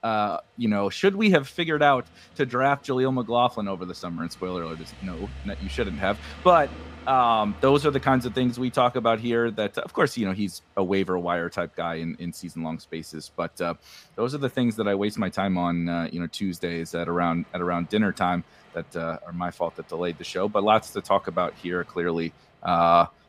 uh, you know, should we have figured out to draft Jaleel McLaughlin over the summer? And spoiler alert is no, not, you shouldn't have. But, um those are the kinds of things we talk about here that of course you know he's a waiver wire type guy in in season long spaces but uh those are the things that i waste my time on uh you know tuesdays at around at around dinner time that uh are my fault that delayed the show but lots to talk about here clearly uh a